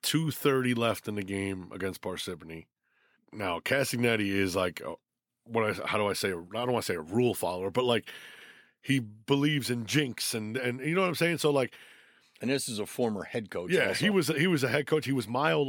two thirty left in the game against Parsippany. Now Castagnetti is like. A, what I how do I say I don't want to say a rule follower, but like he believes in jinx and and you know what I'm saying? So like And this is a former head coach. Yeah, also. he was a, he was a head coach, he was my O